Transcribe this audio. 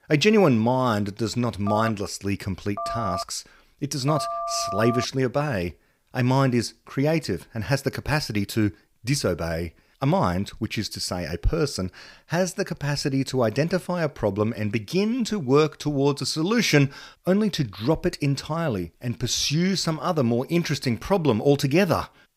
a genuine mind does not mindlessly complete tasks it does not slavishly obey a mind is creative and has the capacity to disobey a mind, which is to say a person, has the capacity to identify a problem and begin to work towards a solution, only to drop it entirely and pursue some other more interesting problem altogether.